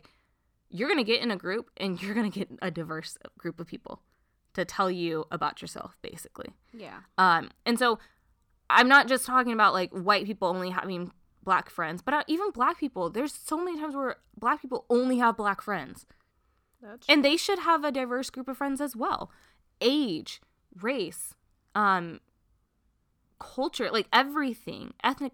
you're going to get in a group and you're going to get a diverse group of people to tell you about yourself basically yeah um and so I'm not just talking about, like, white people only having black friends, but even black people. There's so many times where black people only have black friends. That's true. And they should have a diverse group of friends as well. Age, race, um, culture, like, everything. Ethnic